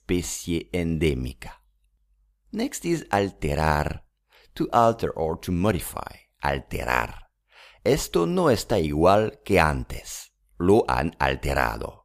endémica next is alterar to alter or to modify alterar esto no está igual que antes lo han alterado